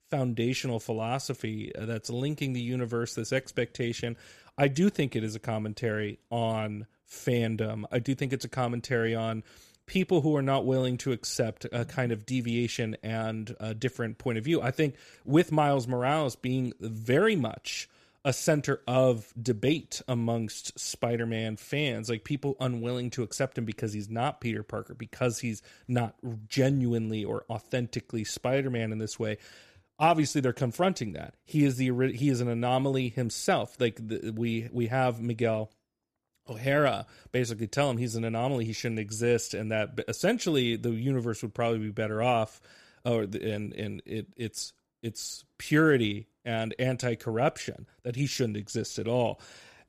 foundational philosophy that 's linking the universe this expectation I do think it is a commentary on fandom I do think it 's a commentary on. People who are not willing to accept a kind of deviation and a different point of view. I think with Miles Morales being very much a center of debate amongst Spider-Man fans, like people unwilling to accept him because he's not Peter Parker, because he's not genuinely or authentically Spider-Man in this way. Obviously, they're confronting that he is the he is an anomaly himself. Like the, we we have Miguel. O'Hara basically tell him he's an anomaly, he shouldn't exist, and that essentially the universe would probably be better off, or uh, in it, its its purity and anti corruption, that he shouldn't exist at all.